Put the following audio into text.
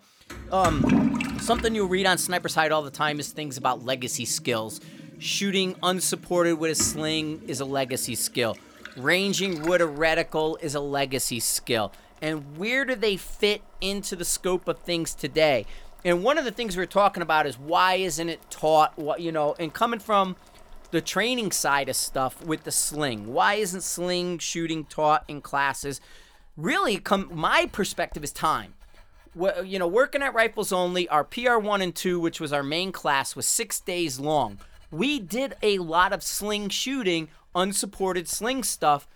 Um, something you will read on sniper's hide all the time is things about legacy skills shooting unsupported with a sling is a legacy skill ranging with a reticle is a legacy skill and where do they fit into the scope of things today and one of the things we we're talking about is why isn't it taught what you know and coming from the training side of stuff with the sling why isn't sling shooting taught in classes really come, my perspective is time well, you know working at rifles only our pr1 and 2 which was our main class was six days long we did a lot of sling shooting, unsupported sling stuff